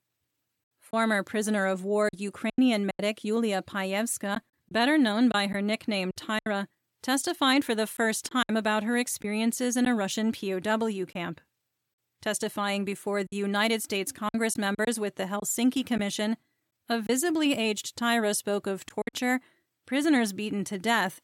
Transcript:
former prisoner of war ukrainian medic yulia paevska better known by her nickname tyra testified for the first time about her experiences in a russian pow camp Testifying before the United States Congress members with the Helsinki Commission, a visibly aged Tyra spoke of torture, prisoners beaten to death,